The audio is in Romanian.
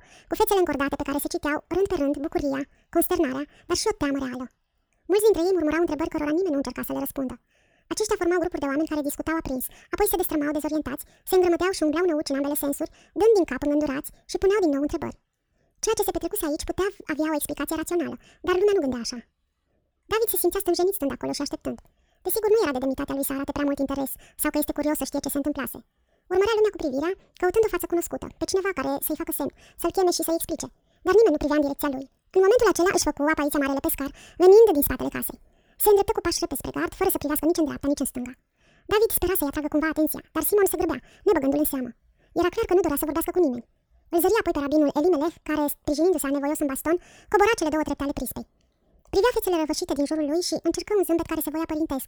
cu fețele încordate pe care se citeau rând pe rând bucuria, consternarea, dar și o teamă reală. Mulți dintre ei murmurau întrebări cărora nimeni nu încerca să le răspundă. Aceștia formau grupuri de oameni care discutau aprins, apoi se destrămau dezorientați, se îngrămădeau și umblau năuci în ambele sensuri, dând din cap îngândurați și puneau din nou întrebări. Ceea ce se petrecuse aici putea avea o explicație rațională, dar lumea nu gândea așa. David se simțea stânjenit stând acolo și așteptând. Desigur, nu era de demnitatea lui să arate prea mult interes sau că este curios să știe ce se întâmplase. Urmărea lumea cu privirea, căutând o față cunoscută, pe cineva care să-i facă semn, să-l cheme și să-i explice. Dar nimeni nu privea în direcția lui. În momentul acela își făcu apariția marele pescar, venind din spatele casei. Se îndreptă cu pași repede spre gard, fără să privească nici în dreapta, nici în stânga. David spera să-i atragă cumva atenția, dar Simon se grăbea, nebăgându-l în seamă. Era clar că nu dorea să vorbească cu nimeni. Îl zări apoi pe rabinul Elimelech, care, sprijinindu-se anevoios în baston, cobora cele două trepte ale prispei. Privea fețele răvășite din jurul lui și încercă un zâmbet care se voia